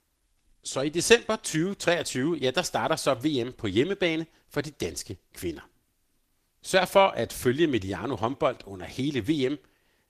Så i december 2023, ja, der starter så VM på hjemmebane for de danske kvinder. Sørg for at følge Mediano Humboldt under hele VM.